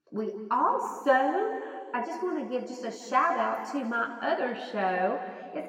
We also... I just want to give just a shout out to my other show. It's